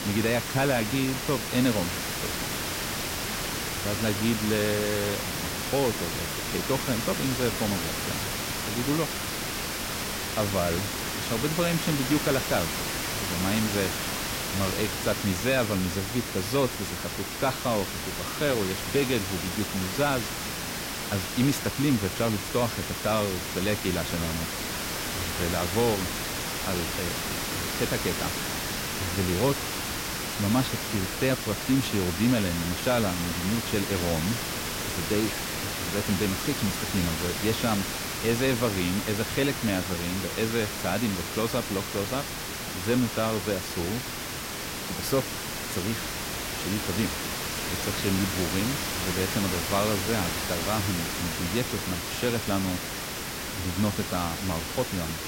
נגיד היה קל להגיד טוב אין עירום בפייסבוק. ואז להגיד ל... או למערכות, או לפודקי תוכן, טוב, אם זה פורנוגרפיה, תגידו לא. אבל, יש הרבה דברים שהם בדיוק על הקו. רגע, מה אם זה מראה קצת מזה, אבל מזווית כזאת, וזה חתוך ככה, או חתוך אחר, או יש בגד והוא בדיוק מוזז, אז אם מסתכלים, ואפשר לפתוח את אתר כללי הקהילה שלנו, ולעבור על uh, uh, uh, קטע-קטע, ולראות... ממש את פרטי הפרטים שיורדים אליהם, למשל המדיניות של ערון, זה, זה בעצם די מצחיק כשמסתכלים על זה, יש שם איזה איברים, איזה חלק מהאיברים, באיזה צעד, אם זה קלוז-אפ, לא קלוז-אפ, זה מותר, זה אסור, כי בסוף צריך שיהיו קווים, וצריך שהם יהיו ברורים, ובעצם הדבר הזה, ההגדרה המדויקת מאפשרת לנו לבנות את המערכות גם